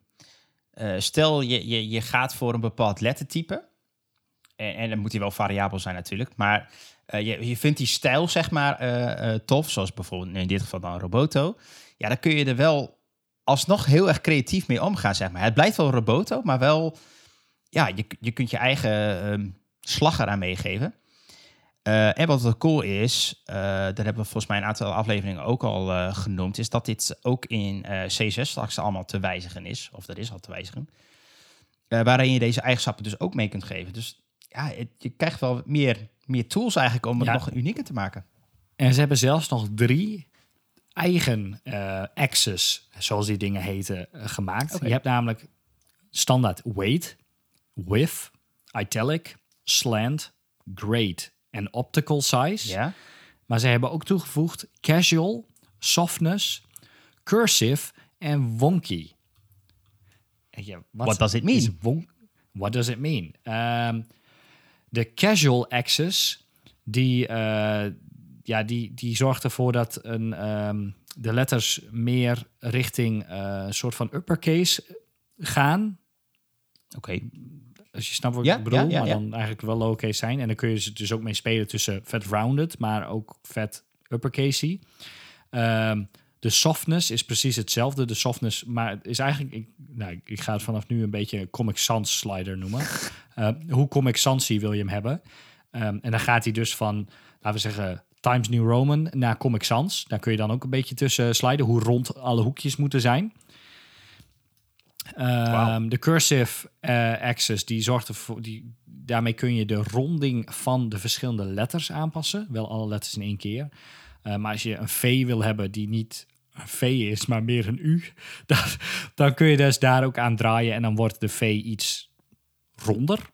uh, stel je, je, je gaat voor een bepaald lettertype. En dan moet die wel variabel zijn natuurlijk. Maar uh, je, je vindt die stijl zeg maar uh, uh, tof. Zoals bijvoorbeeld in dit geval dan Roboto. Ja, dan kun je er wel... Nog heel erg creatief mee omgaan, zeg maar. Het blijft wel roboto, maar wel ja. Je, je kunt je eigen um, slag eraan meegeven. Uh, en wat wel cool is, uh, daar hebben we volgens mij een aantal afleveringen ook al uh, genoemd. Is dat dit ook in uh, C6 straks allemaal te wijzigen is, of er is al te wijzigen uh, waarin je deze eigenschappen dus ook mee kunt geven? Dus ja, het, je krijgt wel meer, meer tools eigenlijk om het ja. nog unieker te maken. En ze hebben zelfs nog drie eigen uh, access, zoals die dingen heten, uh, gemaakt. Okay. Je hebt namelijk standaard weight, width, italic, slant, great, en optical size. Yeah. Maar ze hebben ook toegevoegd casual, softness, cursive en wonky. Uh, yeah, Wat What does, does it mean? mean? Is wonk- What does it mean? De um, casual access die ja, die, die zorgt ervoor dat een, um, de letters meer richting een uh, soort van uppercase gaan. Oké. Okay. Als je snapt wat ik bedoel, maar ja. dan eigenlijk wel lowcase okay zijn. En dan kun je ze dus ook mee spelen tussen vet rounded, maar ook vet uppercase-y. Um, de softness is precies hetzelfde. De softness, maar is eigenlijk... Ik, nou, ik ga het vanaf nu een beetje Comic Sans Slider noemen. uh, hoe Comic sans wil je hem hebben? Um, en dan gaat hij dus van, laten we zeggen... Times New Roman na Comic Sans, daar kun je dan ook een beetje tussen sliden, hoe rond alle hoekjes moeten zijn. Wow. Um, de cursive uh, access, die zorgt ervoor die, daarmee kun je de ronding van de verschillende letters aanpassen. Wel alle letters in één keer. Uh, maar als je een V wil hebben die niet een V is, maar meer een U. Dan, dan kun je dus daar ook aan draaien. En dan wordt de V iets ronder,